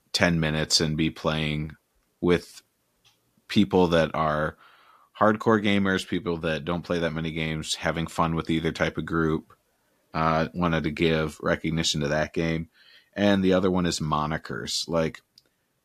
ten minutes and be playing with people that are hardcore gamers, people that don't play that many games having fun with either type of group. Uh, wanted to give recognition to that game. And the other one is Monikers. Like